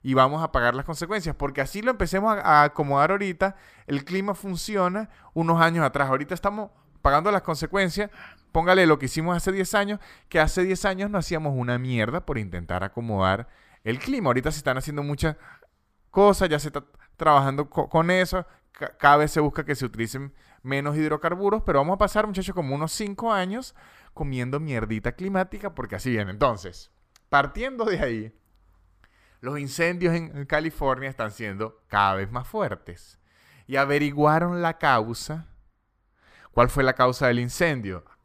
Y vamos a pagar las consecuencias, porque así lo empecemos a acomodar ahorita. El clima funciona unos años atrás, ahorita estamos pagando las consecuencias. Póngale lo que hicimos hace 10 años, que hace 10 años no hacíamos una mierda por intentar acomodar el clima. Ahorita se están haciendo muchas cosas, ya se está trabajando co- con eso. C- cada vez se busca que se utilicen menos hidrocarburos, pero vamos a pasar, muchachos, como unos 5 años comiendo mierdita climática, porque así viene. Entonces, partiendo de ahí. Los incendios en California están siendo cada vez más fuertes. Y averiguaron la causa. ¿Cuál fue la causa del incendio?